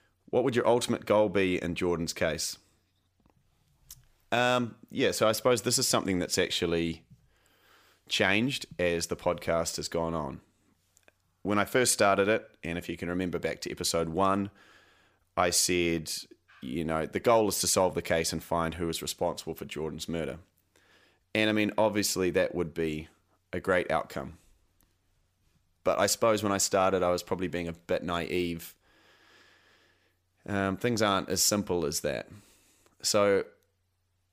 What would your ultimate goal be in Jordan's case? Um, yeah, so I suppose this is something that's actually changed as the podcast has gone on. When I first started it, and if you can remember back to episode one, I said, you know, the goal is to solve the case and find who is responsible for Jordan's murder. And I mean, obviously, that would be a great outcome. But I suppose when I started, I was probably being a bit naive. Um, things aren't as simple as that. So.